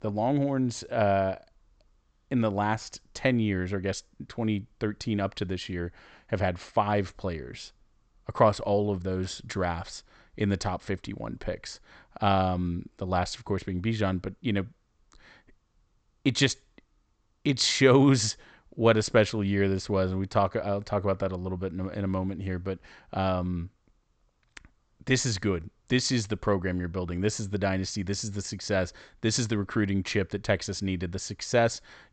The Longhorns, uh, in the last ten years, or I guess twenty thirteen up to this year, have had five players across all of those drafts in the top 51 picks um, the last of course being bijan but you know it just it shows what a special year this was and we talk i'll talk about that a little bit in a, in a moment here but um, this is good this is the program you're building. This is the dynasty. This is the success. This is the recruiting chip that Texas needed. The success